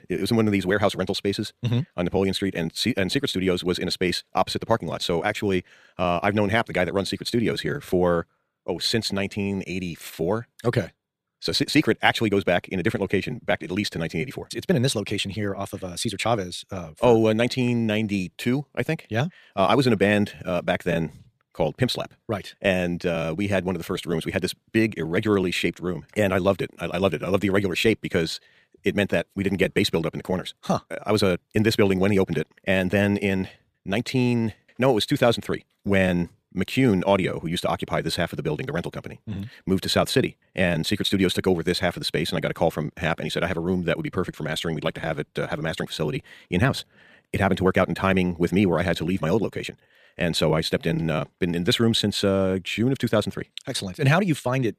It was in one of these warehouse rental spaces mm-hmm. on Napoleon Street, and C- and Secret Studios was in a space opposite the parking lot. So actually. Uh, I've known Hap, the guy that runs Secret Studios here, for, oh, since 1984. Okay. So S- Secret actually goes back in a different location, back at least to 1984. It's been in this location here off of uh, Cesar Chavez. Uh, from... Oh, uh, 1992, I think. Yeah. Uh, I was in a band uh, back then called Pimp Slap. Right. And uh, we had one of the first rooms. We had this. Big irregularly shaped room. And I loved it. I I loved it. I loved the irregular shape because it meant that we didn't get bass buildup in the corners. Huh. I was in this building when he opened it. And then in 19, no, it was 2003 when McCune Audio, who used to occupy this half of the building, the rental company, Mm -hmm. moved to South City and secret studios took over this half of the space and I got a call from Hap and he said I have a room that would be perfect for mastering we'd like to have it uh, have a mastering facility in house it happened to work out in timing with me where I had to leave my old location and so I stepped in uh, been in this room since uh, June of 2003 excellent and how do you find it